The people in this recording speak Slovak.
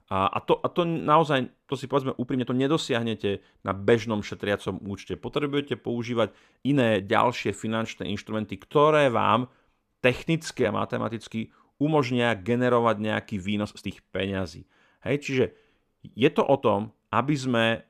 a to, a to naozaj, to si povedzme úprimne, to nedosiahnete na bežnom šetriacom účte. Potrebujete používať iné, ďalšie finančné instrumenty, ktoré vám technicky a matematicky umožnia generovať nejaký výnos z tých peňazí. Hej, čiže je to o tom, aby sme